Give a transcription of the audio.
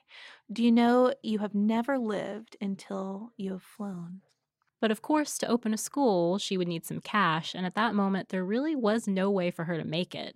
Do you know you have never lived until you have flown? But of course, to open a school, she would need some cash. And at that moment, there really was no way for her to make it.